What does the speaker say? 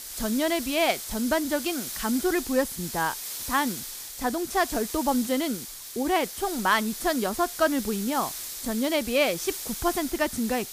전년에 비해 전반적인 감소를 보였습니다. 단, 자동차 절도 범죄는 올해 총 12,006건을 보이며 전년에 비해 19%가